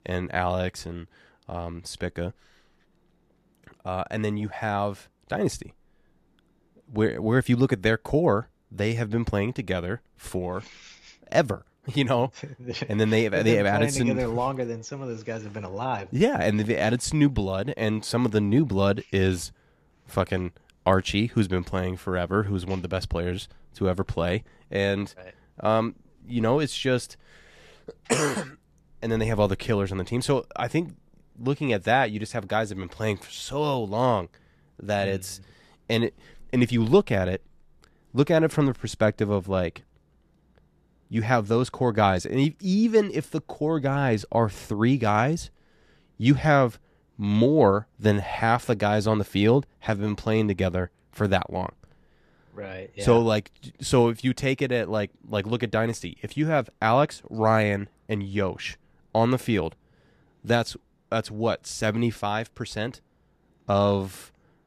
and Alex and um, Spica. Uh, and then you have Dynasty, where where if you look at their core, they have been playing together forever. ever. You know, and then they have, they have added some, together longer than some of those guys have been alive. Yeah, and they have added some new blood, and some of the new blood is fucking Archie, who's been playing forever, who's one of the best players to ever play, and right. um you know it's just and then they have all the killers on the team so i think looking at that you just have guys that have been playing for so long that it's and it, and if you look at it look at it from the perspective of like you have those core guys and even if the core guys are 3 guys you have more than half the guys on the field have been playing together for that long Right, yeah. so like so if you take it at like like look at dynasty if you have alex ryan and yosh on the field that's that's what 75% of